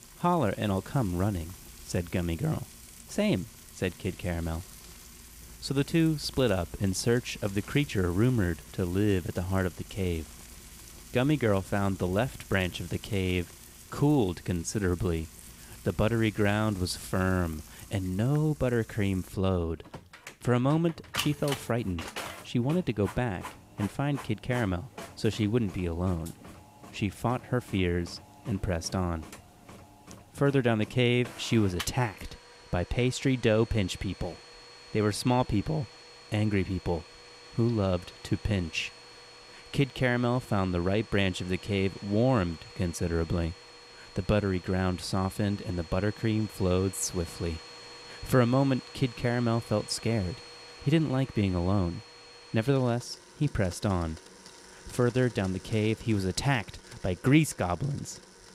Holler and I'll come running, said Gummy Girl. Same, said Kid Caramel. So the two split up in search of the creature rumored to live at the heart of the cave. Gummy Girl found the left branch of the cave cooled considerably. The buttery ground was firm, and no buttercream flowed. For a moment, she felt frightened. She wanted to go back and find Kid Caramel so she wouldn't be alone. She fought her fears and pressed on. Further down the cave, she was attacked by pastry dough pinch people. They were small people, angry people, who loved to pinch. Kid Caramel found the right branch of the cave warmed considerably. The buttery ground softened and the buttercream flowed swiftly. For a moment, Kid Caramel felt scared. He didn't like being alone. Nevertheless, he pressed on. Further down the cave, he was attacked by grease goblins.